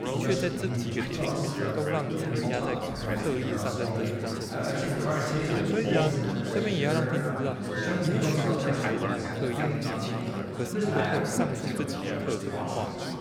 的确，在这几个点上面，都让彩佳在课业上、在分数上是很明显的成长。所以啊，这边也要让听众知道。也许有些孩子他的课业不强，可是如果他有上述这几个特征的话